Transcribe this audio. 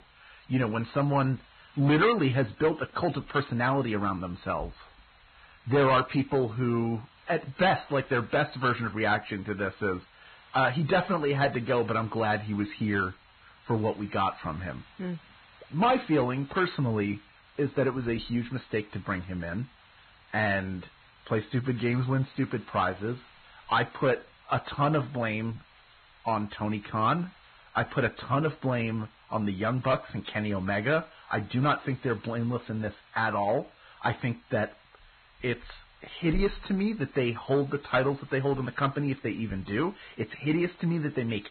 You know, when someone literally has built a cult of personality around themselves, there are people who, at best, like their best version of reaction to this is, uh, he definitely had to go, but I'm glad he was here for what we got from him. Mm. My feeling personally is that it was a huge mistake to bring him in and play stupid games, win stupid prizes. I put a ton of blame on Tony Khan. I put a ton of blame on the Young Bucks and Kenny Omega. I do not think they're blameless in this at all. I think that it's hideous to me that they hold the titles that they hold in the company, if they even do. It's hideous to me that they make